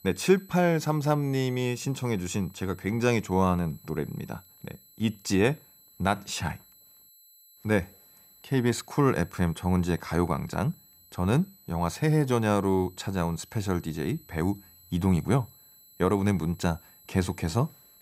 네8 3 3님이 신청해주신 제가 굉장히 좋아하는 노래입니다. 네 잇지의 Not Shy. 네 KB 쿨 FM 정은지의 가요광장. 저는 영화 새해전야로 찾아온 스페셜 DJ 배우 이동이고요. 여러분의 문자 계속해서